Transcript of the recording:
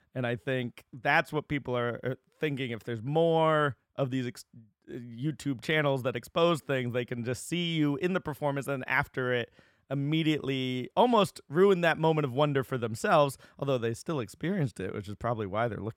And I think that's what people are, are thinking if there's more of these ex- YouTube channels that expose things—they can just see you in the performance and after it, immediately almost ruin that moment of wonder for themselves. Although they still experienced it, which is probably why they're